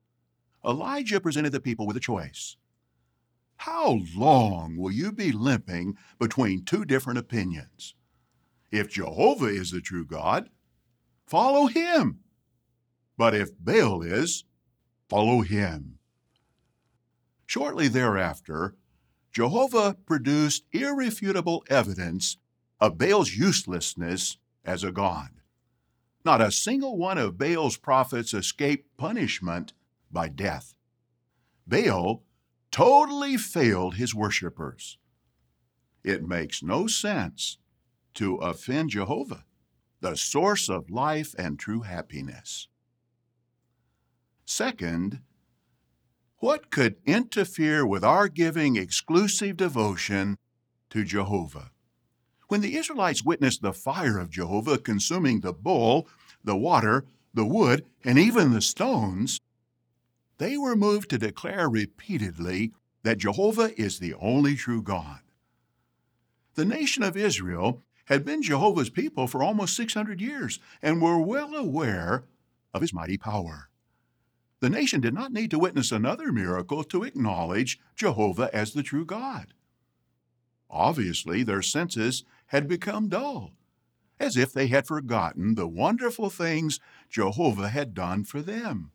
Elijah presented the people with a choice How long will you be limping between two different opinions? If Jehovah is the true God, follow him. But if Baal is, follow him. Shortly thereafter, Jehovah produced irrefutable evidence of Baal's uselessness as a god. Not a single one of Baal's prophets escaped punishment by death. Baal totally failed his worshipers. It makes no sense to offend Jehovah, the source of life and true happiness. Second, what could interfere with our giving exclusive devotion to Jehovah? When the Israelites witnessed the fire of Jehovah consuming the bull, the water, the wood, and even the stones, they were moved to declare repeatedly that Jehovah is the only true God. The nation of Israel had been Jehovah's people for almost 600 years and were well aware of his mighty power. The nation did not need to witness another miracle to acknowledge Jehovah as the true God. Obviously, their senses had become dull, as if they had forgotten the wonderful things Jehovah had done for them.